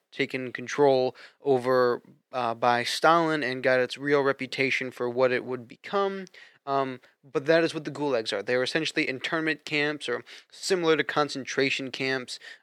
taken control over uh, by Stalin and got its real reputation for what it would become. Um, but that is what the gulags are. They were essentially internment camps or similar to concentration camps.